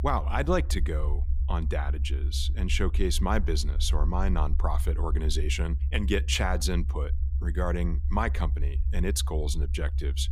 wow, I'd like to go on Datages and showcase my business or my nonprofit organization and get Chad's input regarding my company and its goals and objectives